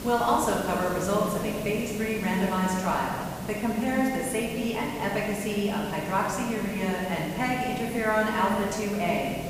We'll also cover results of a phase 3 randomized trial that compares the safety and efficacy of hydroxyurea and PEG interferon alpha 2A